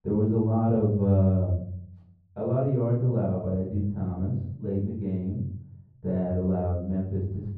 There was a lot of uh, a lot of yards allowed by that dude Thomas late in the game that allowed Memphis to